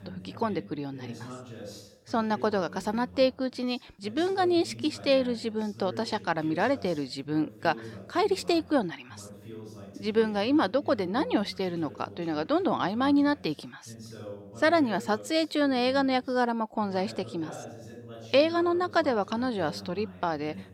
と吹き込んでくるようになります。そんなことが重なっていくうちに自分が認識している自分と他者から見られている自分が乖離していくようになります。自分が今どこで何をしているのかというのがどんどん曖昧になっていきますさらには撮影中の映画の役柄も混在してきます映画の中では彼女はストリッパーで